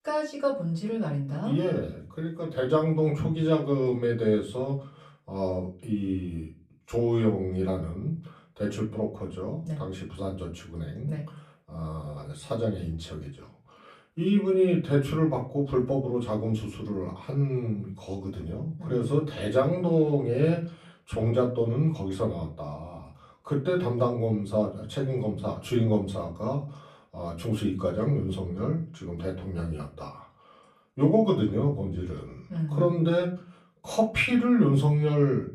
본질을 가린다. 예. 그러니까 대장동 초기 자금에 대해서 어이 조용이라는 대출 브로커죠 네. 당시 부산저축은행 네. 아, 사장의 인척이죠. 이분이 대출을 받고 불법으로 자금 수수를 한 거거든요. 그래서 음. 대장동에 종자 또는 거기서 나왔다. 그때 담당 검사, 책임 검사, 주임 검사가 중수 이과장 윤석열 지금 대통령이었다. 요거거든요 본질은. 음. 그런데 커피를 윤석열